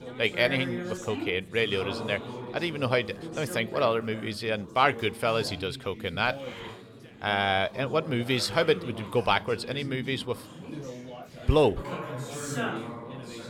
Like anything with cocaine, Ray Liotta's in there. I don't even know how. Let me think. What other movies? And Bar Goodfellas, he does cocaine. That. Uh, and what movies? How about? Would you go backwards? Any movies with Blow?